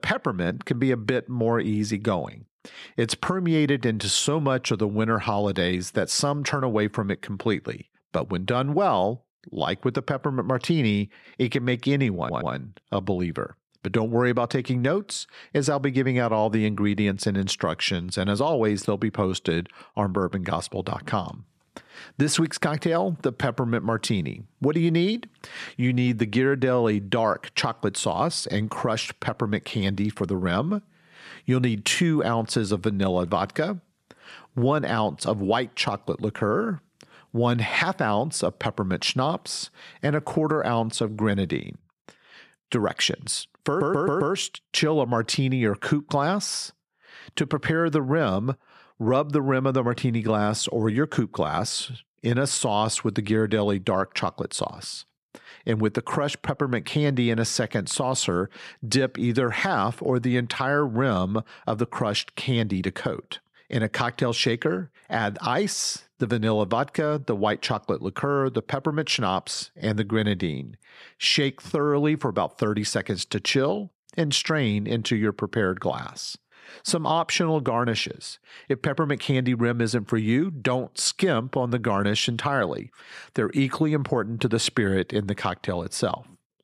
peppermint can be a bit more easygoing. It's permeated into so much of the winter holidays that some turn away from it completely, but when done well, like with the peppermint martini, it can make anyone a believer. But don't worry about taking notes, as I'll be giving out all the ingredients and instructions. And as always, they'll be posted on bourbongospel.com. This week's cocktail the peppermint martini. What do you need? You need the Ghirardelli dark chocolate sauce and crushed peppermint candy for the rim. You'll need two ounces of vanilla vodka, one ounce of white chocolate liqueur. One half ounce of peppermint schnapps and a quarter ounce of grenadine. Directions First, chill a martini or coupe glass. To prepare the rim, rub the rim of the martini glass or your coupe glass in a sauce with the Ghirardelli dark chocolate sauce. And with the crushed peppermint candy in a second saucer, dip either half or the entire rim of the crushed candy to coat. In a cocktail shaker, add ice, the vanilla vodka, the white chocolate liqueur, the peppermint schnapps, and the grenadine. Shake thoroughly for about 30 seconds to chill and strain into your prepared glass. Some optional garnishes. If peppermint candy rim isn't for you, don't skimp on the garnish entirely. They're equally important to the spirit in the cocktail itself.